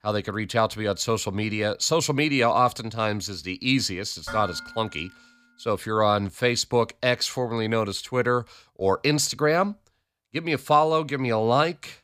how they could reach out to me on social media. Social media oftentimes is the easiest, it's not as clunky. So, if you're on Facebook, X formerly known as Twitter, or Instagram, give me a follow, give me a like,